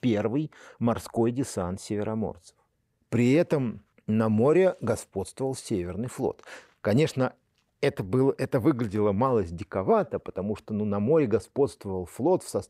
первый морской десант североморцев. При этом на море господствовал Северный флот. Конечно, это, было, это выглядело малость диковато, потому что ну, на море господствовал флот, в